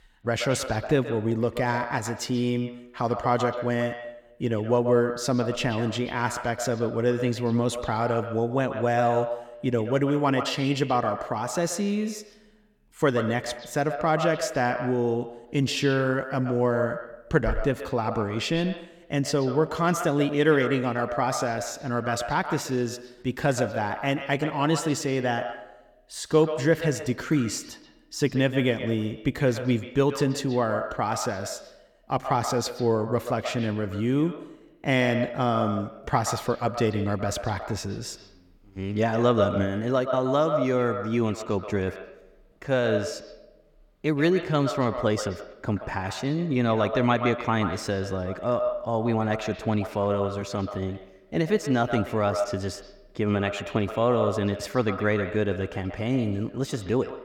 retrospective, where we look at as a team how the project went, you know what were some of the challenging aspects of it, What are the things we're most proud of? What went well? You know, what do we want to change about our processes? for the next set of projects that will ensure a more productive collaboration. And so we're constantly iterating on our process and our best practices because of that. And I can honestly say that scope drift has decreased significantly because we've built into our process a process for reflection and review and um process for updating our best practices. Yeah, I love that, man. Like I love your view on scope drift. Because it really comes from a place of compassion, you know, like there might be a client that says like, "Oh, oh we want an extra twenty photos or something, and if it's nothing for us to just give them an extra twenty photos and it's for the greater good of the campaign, then let's just do it,